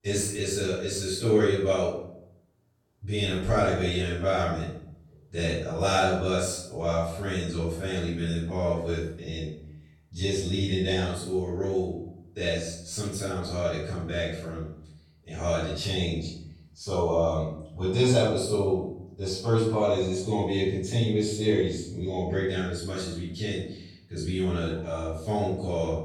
it's it's a it's a story about being a product of your environment that a lot of us or our friends or family have been involved with and just leading down to a road that's sometimes hard to come back from and hard to change. So um, with this episode, this first part is it's gonna be a continuous series. We're gonna break down as much as we can because we on a, a phone call